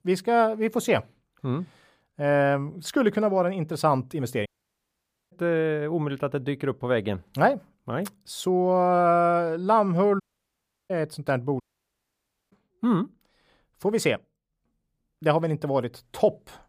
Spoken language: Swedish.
vi, ska, vi får se. Mm. Uh, skulle kunna vara en intressant investering. inte uh, omöjligt att det dyker upp på väggen. Nej. Nej, så uh, Lammhults är ett sånt där bolag Mm. Får vi se. Det har väl inte varit topp.